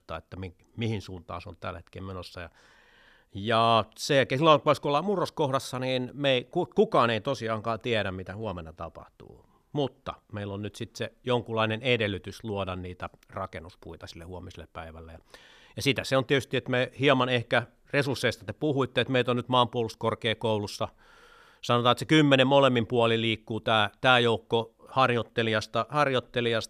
että mi, mihin suuntaan se on tällä hetkellä menossa. Ja, ja se, että silloin, kun me murroskohdassa, niin me ei, kukaan ei tosiaankaan tiedä, mitä huomenna tapahtuu. Mutta meillä on nyt sitten se jonkunlainen edellytys luoda niitä rakennuspuita sille huomiselle päivälle. Ja, ja sitä se on tietysti, että me hieman ehkä resursseista te puhuitte, että meitä on nyt maanpuolustuskorkeakoulussa, sanotaan, että se kymmenen molemmin puolin liikkuu tämä, joukko harjoittelijasta,